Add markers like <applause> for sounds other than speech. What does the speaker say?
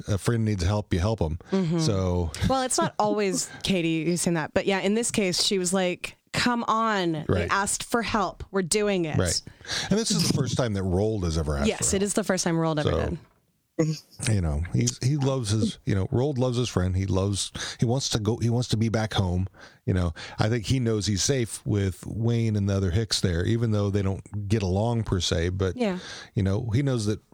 a friend needs help, you help them. Mm-hmm. So, well, it's not always <laughs> Katie who's saying that. But yeah, in this case, she was like, come on. Right. They asked for help. We're doing it. Right. And this is the first <laughs> time that Rolled has ever asked. Yes, for it help. is the first time Rolled ever so. did. You know, he he loves his. You know, Rold loves his friend. He loves. He wants to go. He wants to be back home. You know, I think he knows he's safe with Wayne and the other Hicks there, even though they don't get along per se. But yeah, you know, he knows that